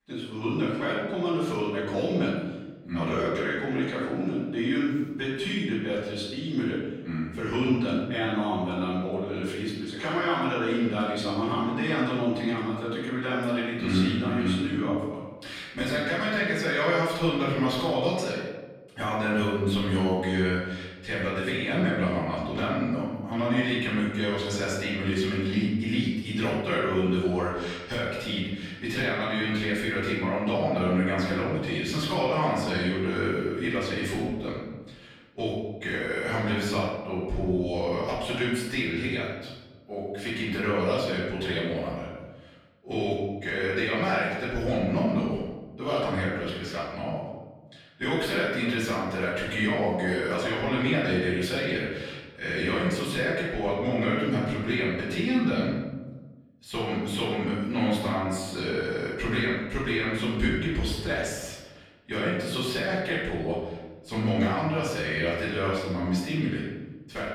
så får hunden själv komma full med kommet. Mm. Ja, Då ökar ju kommunikationen. Det är ju en betydligt bättre stimuli mm. för hunden än att använda en boll eller frisbee. Så kan man ju använda det i inlärningssammanhang, men det är ändå någonting annat. Jag tycker vi lämnar det lite åt sidan just mm. Mm. nu i alla fall. Men sen kan man ju tänka sig, jag har ju haft hundar som har skadat sig. Jag hade en hund som jag tävlade VM med bland annat. Och den, han hade ju lika mycket vad ska jag säga, stimuli som en elitidrottare då under vår högtid. Vi tränade ju en tre-fyra timmar om dagen där under en ganska lång tid. Sen skadade han sig och gjorde illa sig i foten. och Han blev satt då på absolut stillhet och fick inte röra sig på tre månader. Och Det jag märkte på honom då det var att han helt plötsligt slappnade av. Det är också rätt intressant det där tycker jag. Alltså Jag håller med dig i det du säger. Jag är inte så säker på att många av de här problembeteenden som som någonstans, problem, problem som bygger på stress. Jag är inte så säker på som många andra säger att det löser man med stimuli.